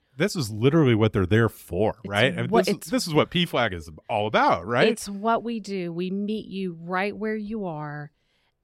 this is literally what they're there for right I mean, this, this is what p flag is all about right it's what we do we meet you right where you are